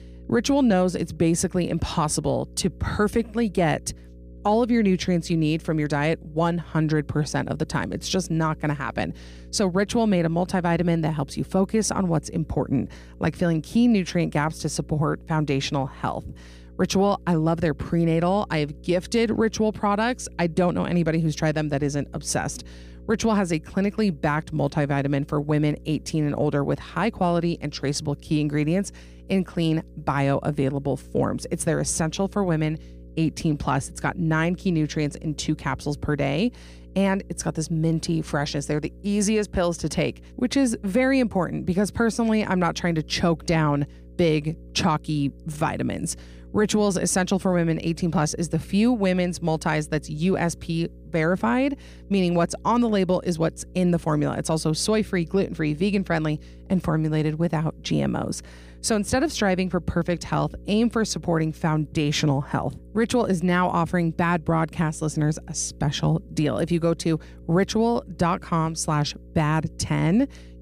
Ritual knows it's basically impossible to perfectly get all of your nutrients you need from your diet 100% of the time. It's just not going to happen. So, Ritual made a multivitamin that helps you focus on what's important, like filling key nutrient gaps to support foundational health. Ritual, I love their prenatal. I have gifted Ritual products. I don't know anybody who's tried them that isn't obsessed. Ritual has a clinically backed multivitamin for women 18 and older with high quality and traceable key ingredients in clean, bioavailable forms. It's their essential for women 18 plus. It's got nine key nutrients in two capsules per day, and it's got this minty freshness. They're the easiest pills to take, which is very important because personally, I'm not trying to choke down big, chalky vitamins. Rituals Essential for Women 18 Plus is the few women's multis that's USP verified, meaning what's on the label is what's in the formula. It's also soy free, gluten free, vegan friendly. And formulated without GMOs. So instead of striving for perfect health, aim for supporting foundational health. Ritual is now offering bad broadcast listeners a special deal. If you go to ritual.com slash bad 10,